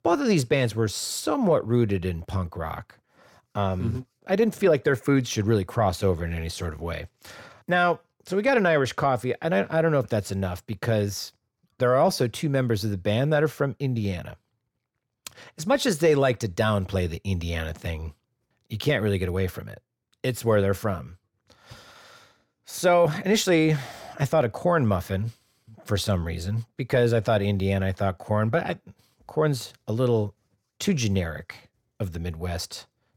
Both of these bands were somewhat rooted in punk rock. Um mm-hmm. I didn't feel like their foods should really cross over in any sort of way. Now, so we got an Irish coffee, and I, I don't know if that's enough because there are also two members of the band that are from Indiana. As much as they like to downplay the Indiana thing, you can't really get away from it. It's where they're from. So initially, I thought a corn muffin for some reason because I thought Indiana, I thought corn, but I, corn's a little too generic of the Midwest